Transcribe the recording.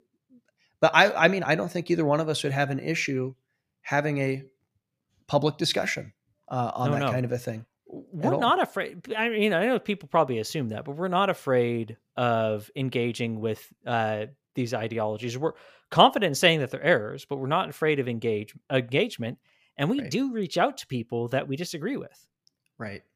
but I, I mean, I don't think either one of us would have an issue having a public discussion, uh, on no, that no. kind of a thing. We're not all. afraid. I mean, you know, I know people probably assume that, but we're not afraid of engaging with, uh, these ideologies. We're confident in saying that they're errors, but we're not afraid of engage engagement. And we right. do reach out to people that we disagree with. Right.